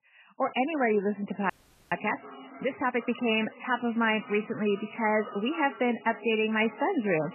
or anywhere you listen to podcasts this topic became top of mind recently because we have been updating my son's room